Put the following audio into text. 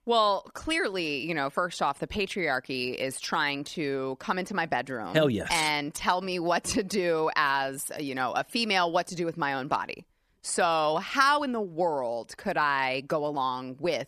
well clearly you know first off the patriarchy is trying to come into my bedroom yes. and tell me what to do as you know a female what to do with my own body so how in the world could i go along